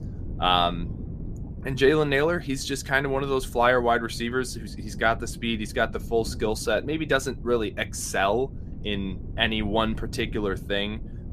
Um, and Jalen Naylor, he's just kind of one of those flyer wide receivers. Who's, he's got the speed. He's got the full skill set. Maybe doesn't really excel in any one particular thing,